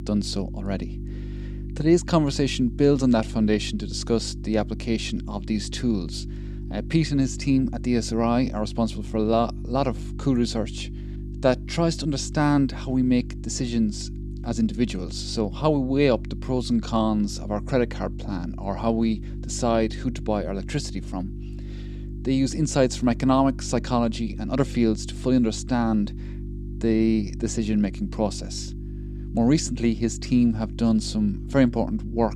done so already today's conversation builds on that foundation to discuss the application of these tools. Uh, pete and his team at the sri are responsible for a lo- lot of cool research that tries to understand how we make decisions as individuals, so how we weigh up the pros and cons of our credit card plan or how we decide who to buy our electricity from. they use insights from economics, psychology, and other fields to fully understand the decision-making process more recently his team have done some very important